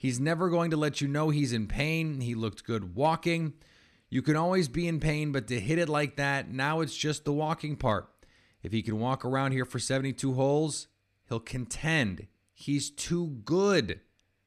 He's never going to let you know he's in pain. He looked good walking. You can always be in pain, but to hit it like that, now it's just the walking part. If he can walk around here for 72 holes, he'll contend. He's too good,